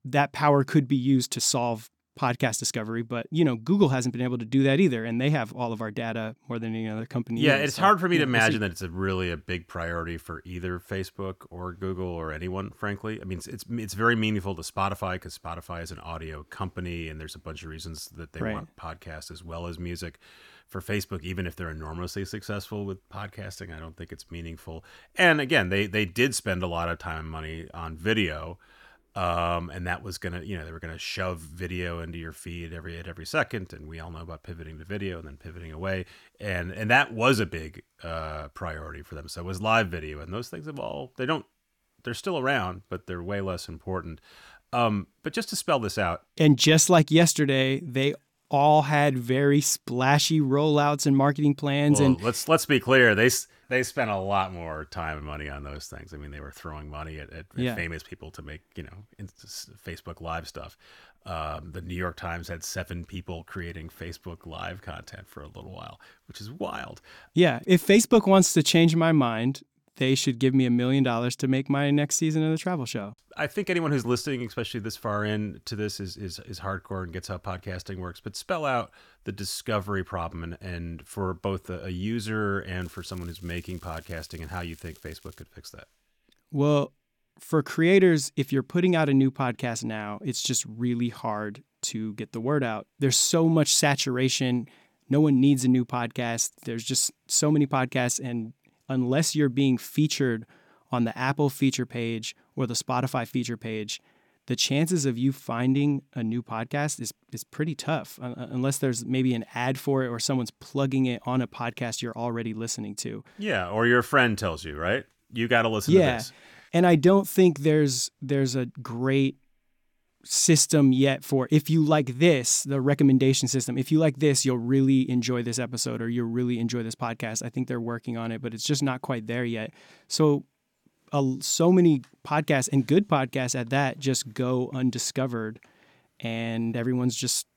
that power could be used to solve Podcast discovery, but you know Google hasn't been able to do that either, and they have all of our data more than any other company. Yeah, it's hard for me to imagine that it's really a big priority for either Facebook or Google or anyone. Frankly, I mean, it's it's it's very meaningful to Spotify because Spotify is an audio company, and there's a bunch of reasons that they want podcasts as well as music. For Facebook, even if they're enormously successful with podcasting, I don't think it's meaningful. And again, they they did spend a lot of time money on video. Um, and that was going to you know they were going to shove video into your feed every at every second and we all know about pivoting to video and then pivoting away and and that was a big uh, priority for them so it was live video and those things have all they don't they're still around but they're way less important um but just to spell this out and just like yesterday they all had very splashy rollouts and marketing plans well, and let's let's be clear they they spent a lot more time and money on those things I mean they were throwing money at, at, yeah. at famous people to make you know Facebook live stuff um, the New York Times had seven people creating Facebook live content for a little while which is wild yeah if Facebook wants to change my mind, they should give me a million dollars to make my next season of the travel show. I think anyone who's listening, especially this far in to this, is is, is hardcore and gets how podcasting works. But spell out the discovery problem, and, and for both a user and for someone who's making podcasting, and how you think Facebook could fix that. Well, for creators, if you're putting out a new podcast now, it's just really hard to get the word out. There's so much saturation; no one needs a new podcast. There's just so many podcasts and unless you're being featured on the Apple feature page or the Spotify feature page the chances of you finding a new podcast is, is pretty tough unless there's maybe an ad for it or someone's plugging it on a podcast you're already listening to yeah or your friend tells you right you got to listen yeah. to this and i don't think there's there's a great System yet for if you like this the recommendation system if you like this you'll really enjoy this episode or you'll really enjoy this podcast I think they're working on it but it's just not quite there yet so a uh, so many podcasts and good podcasts at that just go undiscovered and everyone's just